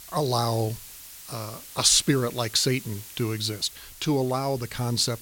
allow uh, a spirit like satan to exist to allow the